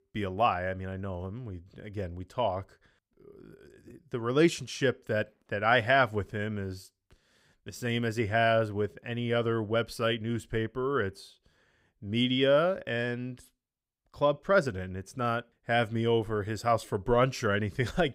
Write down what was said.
be a lie. I mean, I know him. We again, we talk. The relationship that that I have with him is the same as he has with any other website newspaper. It's media and club president. It's not have me over his house for brunch or anything